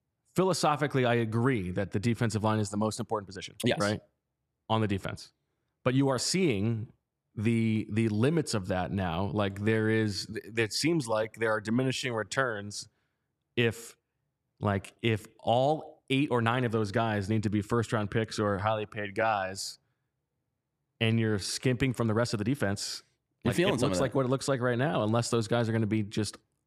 philosophically, I agree that the defensive line is the most important position. Yes, right on the defense. But you are seeing the the limits of that now. Like there is, it seems like there are diminishing returns. If like if all. Eight or nine of those guys need to be first round picks or highly paid guys and you're skimping from the rest of the defense you're like, feeling it looks like what it looks like right now, unless those guys are gonna be just